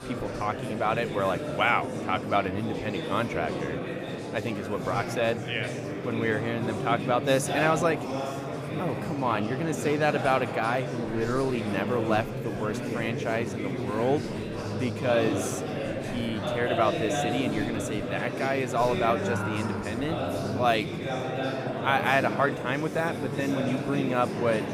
people talking about it were like, "Wow, talk about an independent contractor." I think is what Brock said. Yeah. When we were hearing them talk about this, and I was like, "Oh, come on. You're going to say that about a guy who literally never left the worst franchise in the mm-hmm. world?" Because he cared about this city, and you're going to say that guy is all about just the independent. Like, I, I had a hard time with that. But then when you bring up what